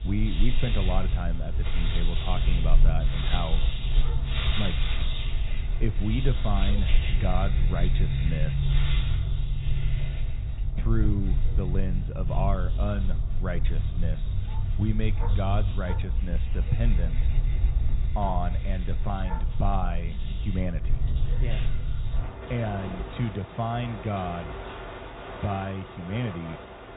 We, we spent a lot of time at the team table talking about that and how, like, if we define God's righteousness through the lens of our unrighteousness, we make God's righteousness dependent on and defined by humanity. Yeah. And to define God by humanity